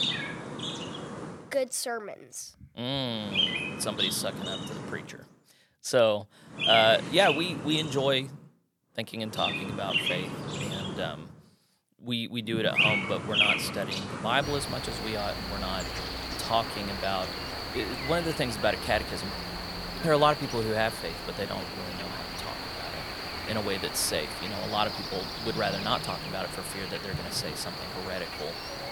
good sermons. Mm, somebody's sucking up to the preacher so uh, yeah we, we enjoy thinking and talking about faith and um, we, we do it at home but we're not studying the bible as much as we ought and we're not talking about it. one of the things about a catechism there are a lot of people who have faith but they don't really know how to talk about it in a way that's safe you know a lot of people would rather not talk about it for fear that they're going to say something heretical